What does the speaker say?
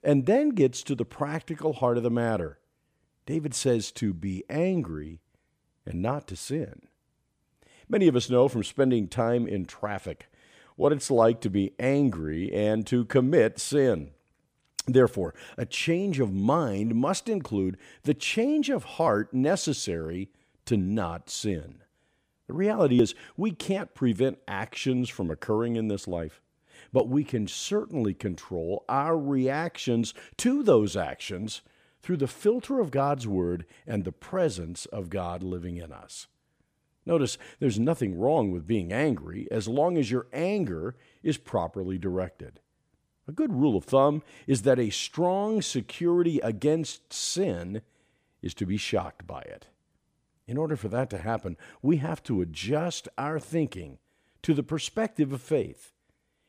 and then gets to the practical heart of the matter. David says to be angry and not to sin. Many of us know from spending time in traffic what it's like to be angry and to commit sin. Therefore, a change of mind must include the change of heart necessary. To not sin. The reality is, we can't prevent actions from occurring in this life, but we can certainly control our reactions to those actions through the filter of God's Word and the presence of God living in us. Notice there's nothing wrong with being angry as long as your anger is properly directed. A good rule of thumb is that a strong security against sin is to be shocked by it. In order for that to happen, we have to adjust our thinking to the perspective of faith.